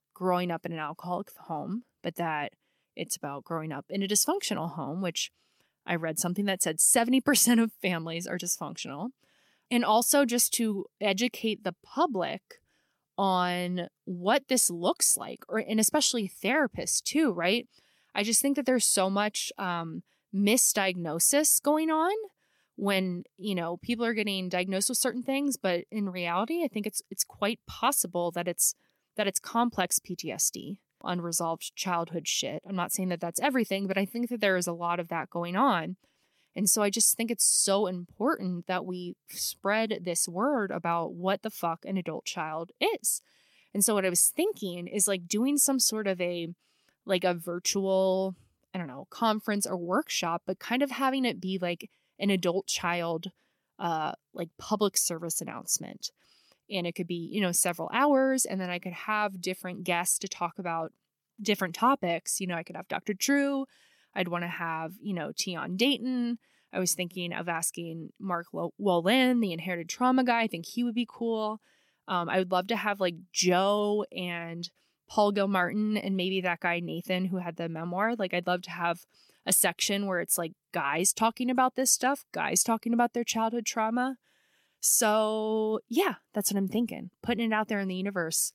growing up in an alcoholic home, but that it's about growing up in a dysfunctional home, which i read something that said 70% of families are dysfunctional and also just to educate the public on what this looks like or, and especially therapists too right i just think that there's so much um, misdiagnosis going on when you know people are getting diagnosed with certain things but in reality i think it's it's quite possible that it's that it's complex ptsd unresolved childhood shit i'm not saying that that's everything but i think that there is a lot of that going on and so i just think it's so important that we spread this word about what the fuck an adult child is and so what i was thinking is like doing some sort of a like a virtual i don't know conference or workshop but kind of having it be like an adult child uh, like public service announcement and it could be, you know, several hours. And then I could have different guests to talk about different topics. You know, I could have Dr. Drew. I'd want to have, you know, Tian Dayton. I was thinking of asking Mark Wolin, the inherited trauma guy. I think he would be cool. Um, I would love to have like Joe and Paul Gilmartin and maybe that guy Nathan, who had the memoir. Like I'd love to have a section where it's like guys talking about this stuff, guys talking about their childhood trauma so yeah that's what i'm thinking putting it out there in the universe